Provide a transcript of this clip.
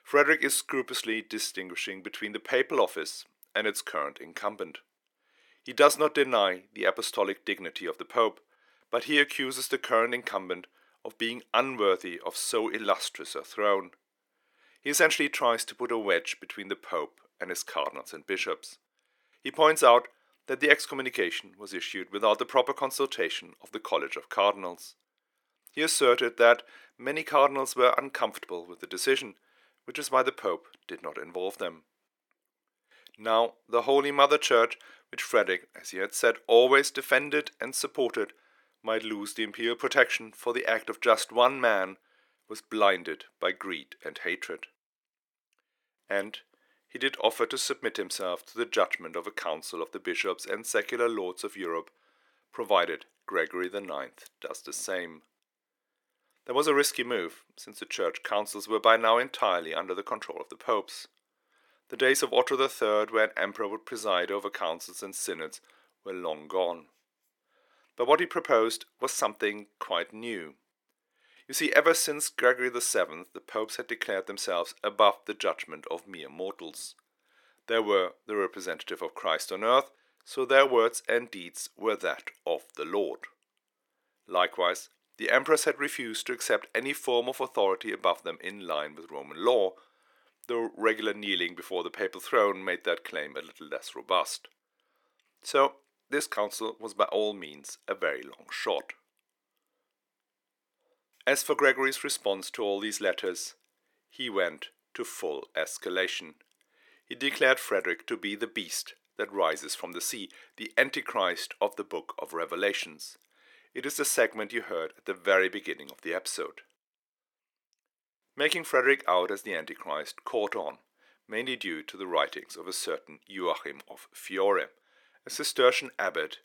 Frederick is scrupulously distinguishing between the papal office and its current incumbent. He does not deny the apostolic dignity of the Pope, but he accuses the current incumbent of being unworthy of so illustrious a throne. He essentially tries to put a wedge between the Pope and his cardinals and bishops. He points out that the excommunication was issued without the proper consultation of the college of cardinals he asserted that many cardinals were uncomfortable with the decision which is why the pope did not involve them. now the holy mother church which frederick as he had said always defended and supported might lose the imperial protection for the act of just one man was blinded by greed and hatred and. He did offer to submit himself to the judgment of a council of the bishops and secular lords of Europe, provided Gregory the IX does the same. That was a risky move, since the church councils were by now entirely under the control of the popes. The days of Otto III, where an emperor would preside over councils and synods, were long gone. But what he proposed was something quite new. You see, ever since Gregory VII, the popes had declared themselves above the judgment of mere mortals. They were the representative of Christ on earth, so their words and deeds were that of the Lord. Likewise, the Empress had refused to accept any form of authority above them in line with Roman law, though regular kneeling before the papal throne made that claim a little less robust. So, this council was by all means a very long shot. As for Gregory's response to all these letters, he went to full escalation. He declared Frederick to be the beast that rises from the sea, the Antichrist of the Book of Revelations. It is the segment you heard at the very beginning of the episode. Making Frederick out as the Antichrist caught on, mainly due to the writings of a certain Joachim of Fiore, a Cistercian abbot